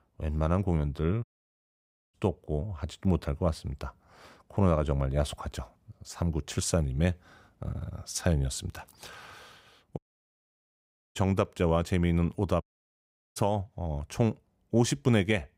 웬만한 공연들 수도 없고, 하지도 못할 것 같습니다. 코로나가 정말 야속하죠. 3974님의, 사연이었습니다. 오늘은 정답자와 재미있는 오답자 포함해서, 어, 총 50분에게,